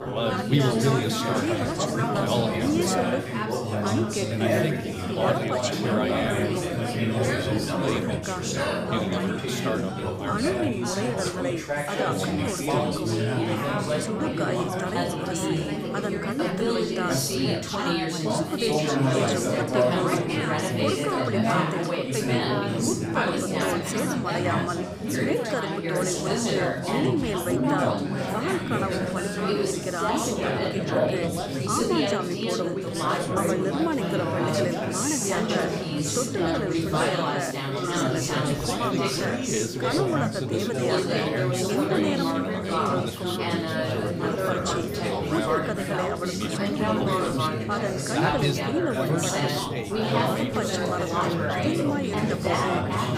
நான் யார் பெரியவளா சின்னவளா நீயே சொல்லு அணு கேட்கையில் மரப்பாச்சி மௌனமாய் விழிக்கும் எனக்கு யார் இருக்கா நான் தனி அணுவின் முறையடல்களை அது அக்கறையோடு கேட்கும் சுடுக்காயை தரையில் உரசி அதன் கன்னத்தில் வைத்தால் ஆ பொசுக்குதே என்று முகத்தை கோணும் கொடுக்காப்புளி பழத்தின் கொட்டையில் உட்பழுப்பு தோல் சேதமடையாமல் மேல்கருப்பு தோலை உரித்து நிலை மேல் வைத்தால் பகல் கனவும் பளிக்கும் என்கிற அணுவின் நம்பிக்கைகளுக்கு ஆமாஞ்சாமி போடும் அவள் நிர்மாணிக்கிற பள்ளிகளில் மாணவியாக தொட்டில்களில் பிள்ளையாக சில நேரம் அம்மாவாக கனவுலக தேவதையாக எந்த நேரமும் அணுவோடு இருக்கும் மரப்பாச்சி புதிய கதைகளை அவளுக்கு சொல்லும் பொழுது அதன் கண்களில் நீல ஒளி படரும் மரப்பாச்சி மரத்தின் இதயமாய் இருந்தபோது